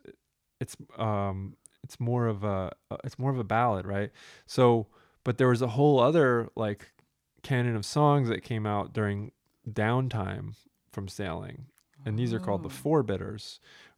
it's um it's more of a it's more of a ballad right so but there was a whole other like canon of songs that came out during downtime from sailing and these are called the four bitters